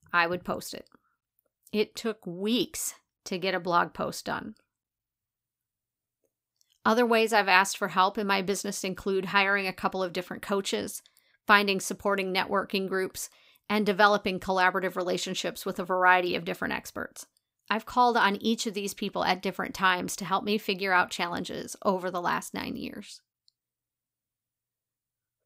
I would post it. It took weeks to get a blog post done. Other ways I've asked for help in my business include hiring a couple of different coaches, finding supporting networking groups, and developing collaborative relationships with a variety of different experts. I've called on each of these people at different times to help me figure out challenges over the last nine years.